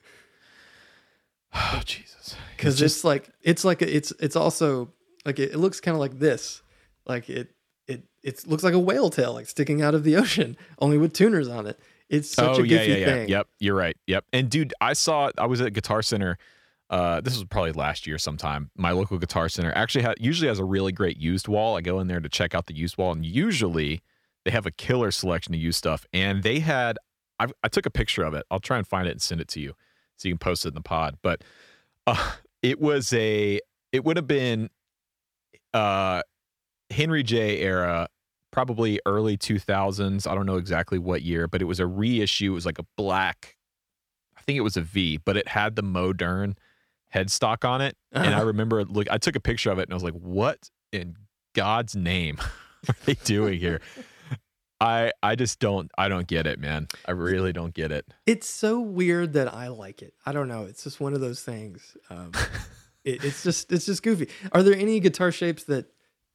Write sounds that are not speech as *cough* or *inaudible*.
Oh Jesus. Because it's it's like it's like a, it's it's also like it, it looks kind of like this, like it. It looks like a whale tail, like sticking out of the ocean, only with tuners on it. It's such oh, a goofy yeah, yeah, thing. Yeah. Yep, you're right. Yep, and dude, I saw. I was at a Guitar Center. uh, This was probably last year, sometime. My local Guitar Center actually ha- usually has a really great used wall. I go in there to check out the used wall, and usually they have a killer selection of used stuff. And they had. I've, I took a picture of it. I'll try and find it and send it to you, so you can post it in the pod. But uh, it was a. It would have been. Uh henry j era probably early 2000s i don't know exactly what year but it was a reissue it was like a black i think it was a v but it had the modern headstock on it and uh, i remember look i took a picture of it and i was like what in god's name are they doing here *laughs* i i just don't i don't get it man i really don't get it it's so weird that i like it i don't know it's just one of those things um, *laughs* it, it's just it's just goofy are there any guitar shapes that